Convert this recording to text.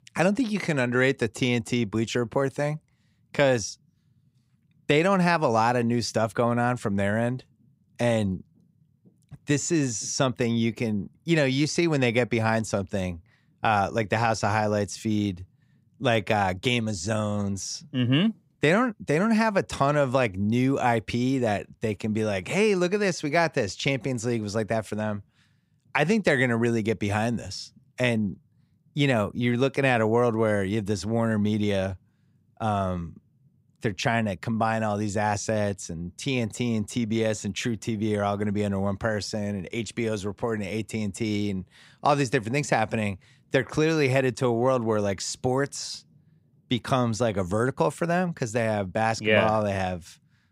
i don't think you can underrate the tnt bleacher report thing because they don't have a lot of new stuff going on from their end and this is something you can you know you see when they get behind something uh like the house of highlights feed like uh game of zones mm-hmm. they don't they don't have a ton of like new ip that they can be like hey look at this we got this champions league was like that for them i think they're gonna really get behind this and you know you're looking at a world where you have this warner media um they're trying to combine all these assets and TNT and TBS and True TV are all going to be under one person and is reporting to AT&T and all these different things happening they're clearly headed to a world where like sports becomes like a vertical for them cuz they have basketball yeah. they have